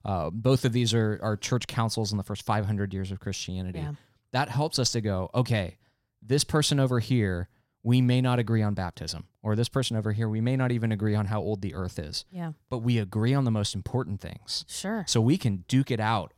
uh, both of these are, are church councils in the first 500 years of Christianity, yeah. that helps us to go, okay, this person over here. We may not agree on baptism or this person over here, we may not even agree on how old the earth is. Yeah. But we agree on the most important things. Sure. So we can duke it out